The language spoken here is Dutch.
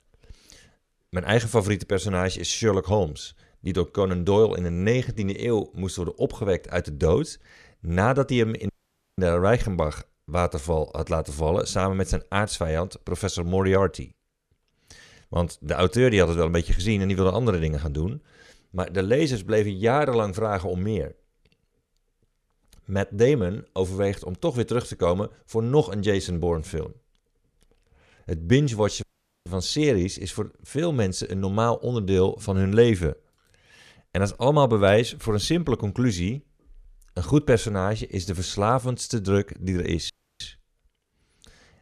Mijn eigen favoriete personage is Sherlock Holmes, die door Conan Doyle in de 19e eeuw moest worden opgewekt uit de dood nadat hij hem in de Reichenbach waterval had laten vallen samen met zijn aardsvijand professor Moriarty. Want de auteur die had het wel een beetje gezien en die wilde andere dingen gaan doen, maar de lezers bleven jarenlang vragen om meer. Matt Damon overweegt om toch weer terug te komen voor nog een Jason Bourne film. Het binge-watchen van series is voor veel mensen een normaal onderdeel van hun leven. En dat is allemaal bewijs voor een simpele conclusie: een goed personage is de verslavendste drug die er is.